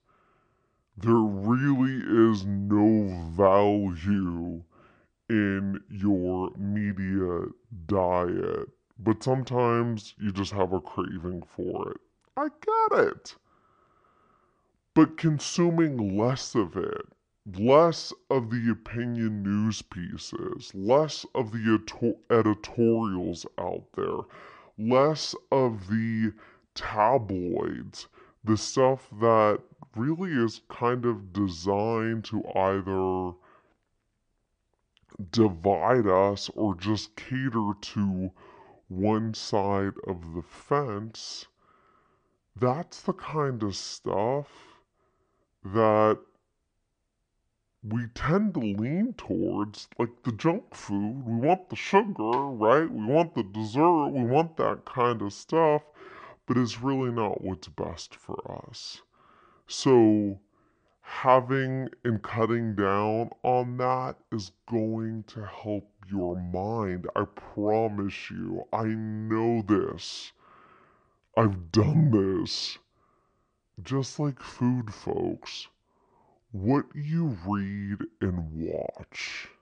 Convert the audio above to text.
there really is no value in your media diet but sometimes you just have a craving for it I get it but consuming less of it Less of the opinion news pieces, less of the eto- editorials out there, less of the tabloids, the stuff that really is kind of designed to either divide us or just cater to one side of the fence. That's the kind of stuff that we tend to lean towards, like the junk food. We want the sugar, right? We want the dessert. We want that kind of stuff, but it's really not what's best for us. So Having and cutting down on that is going to help your mind. I promise you, I know this. I've done this. Just like food, folks, what you read and watch